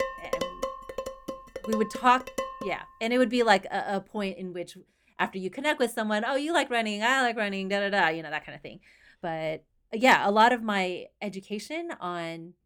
and we would talk. Yeah, and it would be like a, a point in which after you connect with someone, oh you like running, I like running, da da da, you know that kind of thing. But yeah, a lot of my education on